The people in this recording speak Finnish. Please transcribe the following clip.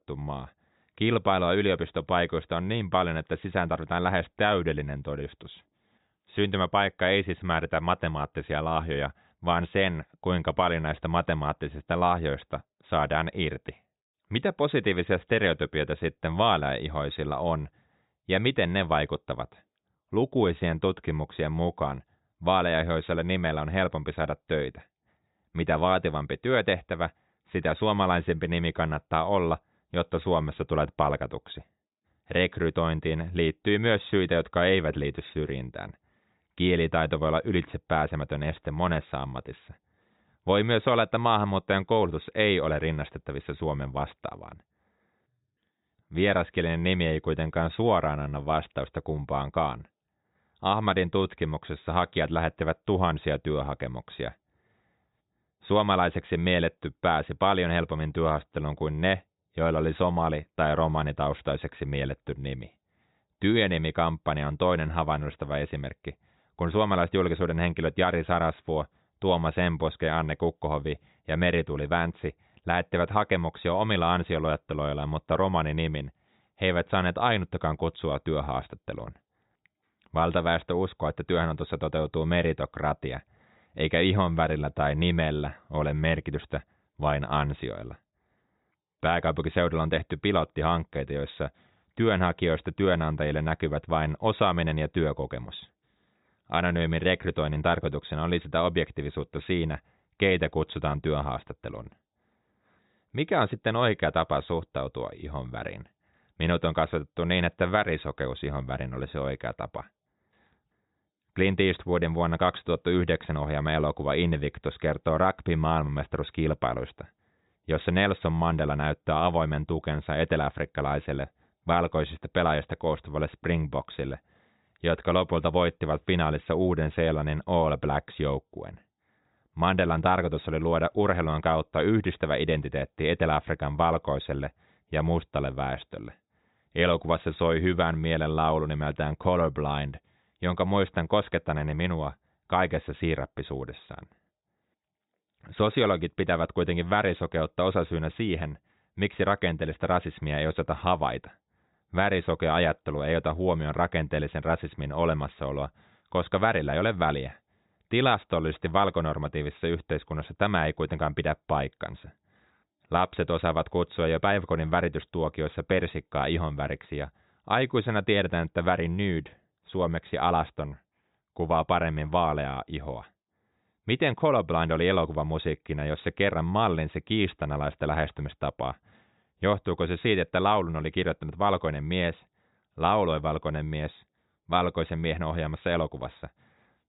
maa. Kilpailua yliopistopaikoista on niin paljon, että sisään tarvitaan lähes täydellinen todistus. Syntymäpaikka ei siis määritä matemaattisia lahjoja, vaan sen, kuinka paljon näistä matemaattisista lahjoista saadaan irti. Mitä positiivisia stereotypioita sitten vaaleaihoisilla on ja miten ne vaikuttavat? Lukuisien tutkimuksien mukaan, vaaleaihoisella nimellä on helpompi saada töitä. Mitä vaativampi työtehtävä, sitä suomalaisempi nimi kannattaa olla, jotta Suomessa tulet palkatuksi. Rekrytointiin liittyy myös syitä, jotka eivät liity syrjintään. Kielitaito voi olla ylitse pääsemätön este monessa ammatissa. Voi myös olla, että maahanmuuttajan koulutus ei ole rinnastettavissa Suomen vastaavaan. Vieraskielinen nimi ei kuitenkaan suoraan anna vastausta kumpaankaan. Ahmadin tutkimuksessa hakijat lähettivät tuhansia työhakemuksia. Suomalaiseksi mieletty pääsi paljon helpommin työhaastatteluun kuin ne, joilla oli somali tai romanitaustaiseksi mieletty nimi. Työnimikampanja on toinen havainnostava esimerkki. Kun suomalaiset julkisuuden henkilöt Jari Sarasvuo, Tuomas Emposke, Anne Kukkohovi ja Meri Tuli Väntsi lähettivät hakemuksia omilla ansioluetteloillaan, mutta romaninimin, he eivät saaneet ainuttakaan kutsua työhaastatteluun. Valtaväestö uskoo, että työnannossa toteutuu meritokratia, eikä ihonvärillä tai nimellä ole merkitystä vain ansioilla. Pääkaupunkiseudulla on tehty pilottihankkeita, joissa työnhakijoista työnantajille näkyvät vain osaaminen ja työkokemus. Anonyymin rekrytoinnin tarkoituksena oli sitä objektiivisuutta siinä, keitä kutsutaan työhaastattelun. Mikä on sitten oikea tapa suhtautua ihonvärin? Minut on kasvatettu niin, että värisokeus ihonvärin olisi oikea tapa. Clint Eastwoodin vuonna 2009 ohjaama elokuva Invictus kertoo rugby maailmanmestaruskilpailuista jossa Nelson Mandela näyttää avoimen tukensa eteläafrikkalaiselle valkoisista pelaajista koostuvalle Springboksille, jotka lopulta voittivat finaalissa uuden seelannin All Blacks joukkueen. Mandelan tarkoitus oli luoda urheilun kautta yhdistävä identiteetti Etelä-Afrikan valkoiselle ja mustalle väestölle. Elokuvassa soi hyvän mielen laulu nimeltään Colorblind – jonka muistan koskettaneeni minua kaikessa siirrappisuudessaan. Sosiologit pitävät kuitenkin värisokeutta osasyynä siihen, miksi rakenteellista rasismia ei osata havaita. Värisokea ajattelu ei ota huomioon rakenteellisen rasismin olemassaoloa, koska värillä ei ole väliä. Tilastollisesti valkonormatiivisessa yhteiskunnassa tämä ei kuitenkaan pidä paikkansa. Lapset osaavat kutsua jo päiväkodin väritystuokioissa persikkaa ihonväriksi ja aikuisena tiedetään, että väri nyyd suomeksi alaston kuvaa paremmin vaaleaa ihoa. Miten Colorblind oli elokuva musiikkina, jos se kerran mallin se kiistanalaista lähestymistapaa? Johtuuko se siitä, että laulun oli kirjoittanut valkoinen mies, lauloi valkoinen mies, valkoisen miehen ohjaamassa elokuvassa?